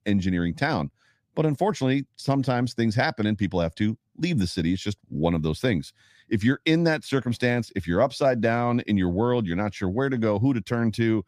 engineering town. But unfortunately, sometimes things happen and people have to leave the city. It's just one of those things. If you're in that circumstance, if you're upside down in your world, you're not sure where to go, who to turn to,